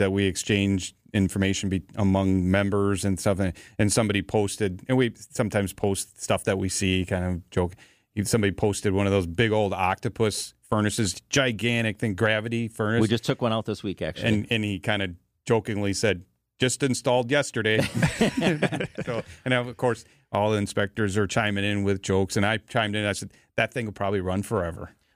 we exchange information be- among members and stuff. And, and somebody posted, and we sometimes post stuff that we see, kind of joke. Somebody posted one of those big old octopus furnaces, gigantic thing, gravity furnace. We just took one out this week, actually. And, and he kind of jokingly said. Just installed yesterday, so, and now, of course, all the inspectors are chiming in with jokes, and I chimed in. I said that thing will probably run forever.